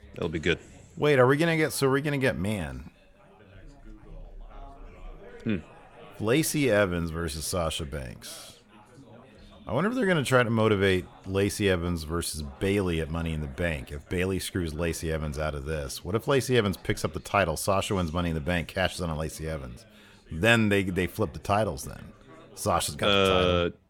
That'll be good. Wait, are we gonna get? So we're we gonna get man. Hmm. Lacey Evans versus Sasha Banks. I wonder if they're gonna try to motivate Lacey Evans versus Bailey at Money in the Bank. If Bailey screws Lacey Evans out of this, what if Lacey Evans picks up the title? Sasha wins Money in the Bank, cashes on, on Lacey Evans. Then they they flip the titles. Then Sasha's got the